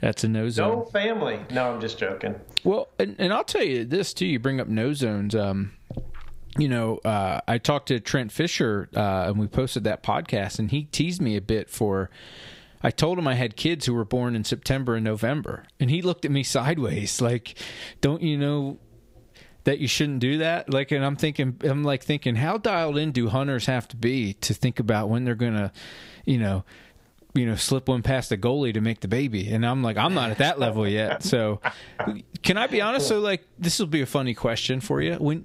a that's a no zone. That's a no zone. No family. No, I'm just joking. Well and, and I'll tell you this too, you bring up no zones. Um you know, uh I talked to Trent Fisher uh and we posted that podcast and he teased me a bit for I told him I had kids who were born in September and November and he looked at me sideways like Don't you know that you shouldn't do that? Like and I'm thinking I'm like thinking how dialed in do hunters have to be to think about when they're gonna you know you know, slip one past the goalie to make the baby, and I'm like, I'm not at that level yet. So, can I be honest? Cool. So, like, this will be a funny question for you. When